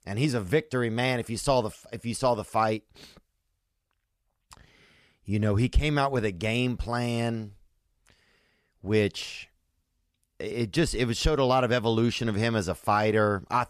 And he's a victory man if you saw the if you saw the fight. You know, he came out with a game plan which it just it was showed a lot of evolution of him as a fighter. I